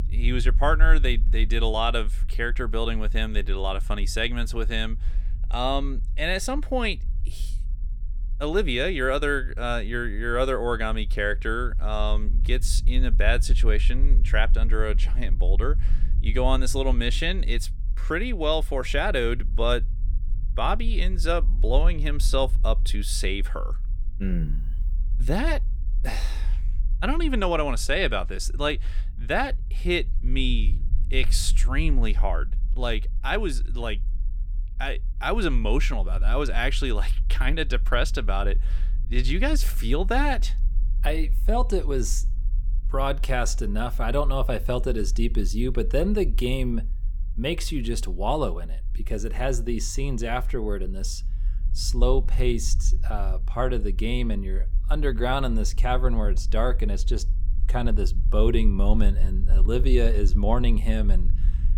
he was your partner. They they did a lot of character building with him, they did a lot of funny segments with him. Um, and at some point he, Olivia, your other uh, your your other origami character, um, gets in a bad situation, trapped under a giant boulder. You go on this little mission, it's Pretty well foreshadowed, but Bobby ends up blowing himself up to save her. Mm. That I don't even know what I want to say about this. Like that hit me extremely hard. Like I was like I I was emotional about that. I was actually like kind of depressed about it. Did you guys feel that? I felt it was broadcast enough. I don't know if I felt it as deep as you, but then the game makes you just wallow in it because it has these scenes afterward in this slow-paced uh, part of the game and you're underground in this cavern where it's dark and it's just kind of this boding moment and olivia is mourning him and